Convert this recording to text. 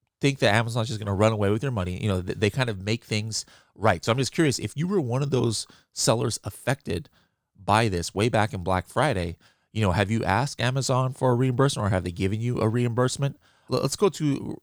think that amazon's just going to run away with your money you know they kind of make things right so i'm just curious if you were one of those sellers affected by this way back in black friday you know have you asked amazon for a reimbursement or have they given you a reimbursement let's go to